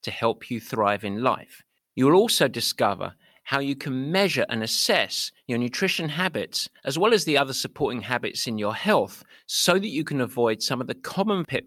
to help you thrive in life. You'll also discover how you can measure and assess your nutrition habits as well as the other supporting habits in your health, so that you can avoid some of the common